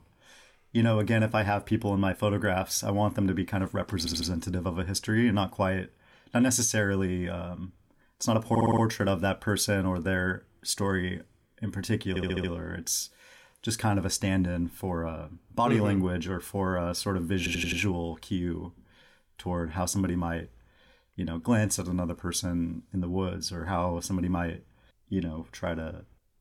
you know, again, if I have people in my photographs, I want them to be kind of representative of a history and not quite, not necessarily, um, it's not a portrait of that person or their story in particular. It's just kind of a stand-in for uh, body mm-hmm. language or for a sort of visual cue toward how somebody might, you know, glance at another person in the woods or how somebody might, you know, try to